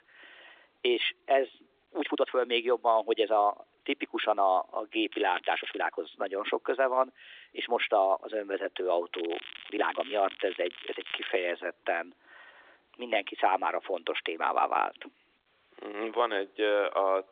És ez úgy futott föl még jobban, hogy ez a tipikusan a, a gépilátásos világhoz nagyon sok köze van, és most a, az önvezető autó világa miatt ez egy, ez egy kifejezetten mindenki számára fontos témává vált. Van egy a